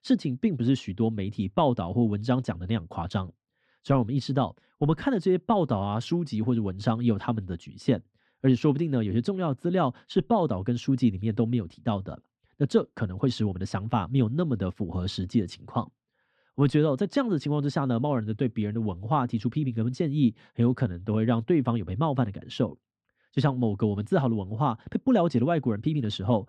事情并不是许多媒体报道或文章讲的那样夸张。这让我们意识到，我们看的这些报道啊、书籍或者文章也有他们的局限。而且说不定呢，有些重要资料是报道跟书籍里面都没有提到的，那这可能会使我们的想法没有那么的符合实际的情况。我们觉得，在这样的情况之下呢，贸然的对别人的文化提出批评跟建议，很有可能都会让对方有被冒犯的感受。就像某个我们自豪的文化被不了解的外国人批评的时候